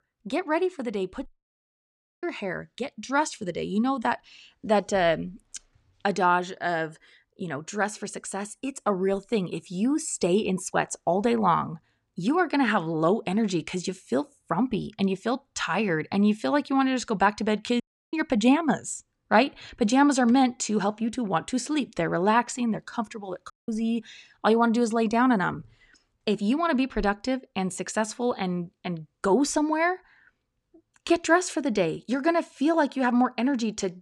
get ready for the day put your hair get dressed for the day you know that that um, adage of you know dress for success it's a real thing if you stay in sweats all day long you are going to have low energy because you feel frumpy and you feel tired and you feel like you want to just go back to bed because your pajamas right pajamas are meant to help you to want to sleep they're relaxing they're comfortable they're cozy all you want to do is lay down in them if you want to be productive and successful and and go somewhere get dressed for the day you're going to feel like you have more energy to